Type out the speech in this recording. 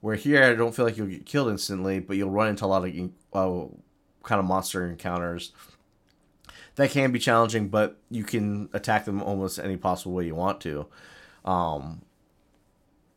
Where here, I don't feel like you'll get killed instantly, but you'll run into a lot of uh, kind of monster encounters that can be challenging, but you can attack them almost any possible way you want to. Um